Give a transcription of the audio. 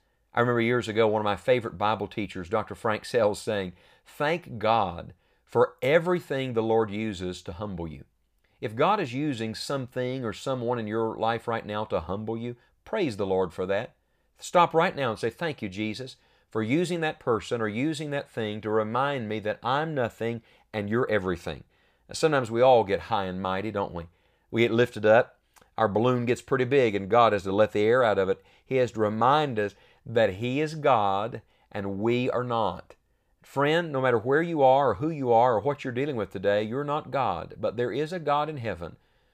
I remember years ago one of my favorite Bible teachers, Dr. Frank Sells, saying, Thank God for everything the Lord uses to humble you. If God is using something or someone in your life right now to humble you, Praise the Lord for that. Stop right now and say, Thank you, Jesus, for using that person or using that thing to remind me that I'm nothing and you're everything. Now, sometimes we all get high and mighty, don't we? We get lifted up. Our balloon gets pretty big and God has to let the air out of it. He has to remind us that He is God and we are not. Friend, no matter where you are or who you are or what you're dealing with today, you're not God, but there is a God in heaven.